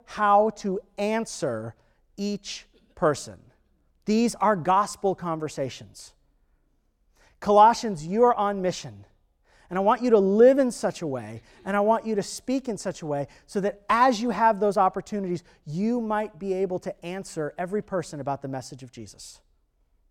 how to answer each person these are gospel conversations colossians you're on mission and i want you to live in such a way and i want you to speak in such a way so that as you have those opportunities you might be able to answer every person about the message of jesus